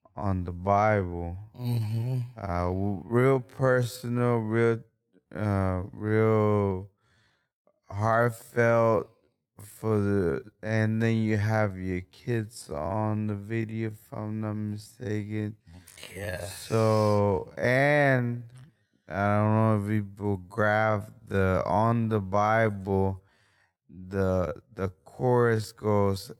on the bible mm-hmm. uh, real personal real uh, real heartfelt for the and then you have your kids on the video if i'm not mistaken yes. so and i don't know if people grab the on the bible the the chorus goes